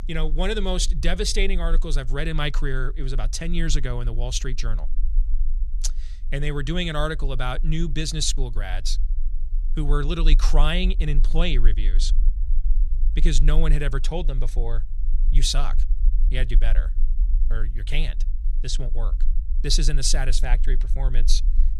you know one of the most devastating articles i've read in my career it was about 10 years ago in the wall street journal and they were doing an article about new business school grads who were literally crying in employee reviews because no one had ever told them before, you suck. You had to do better or you can't. This won't work. This isn't a satisfactory performance.